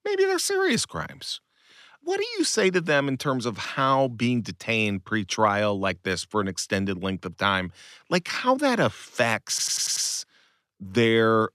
maybe they're serious crimes what do you say to them in terms of how being detained pre-trial like this for an extended length of time like how that affects their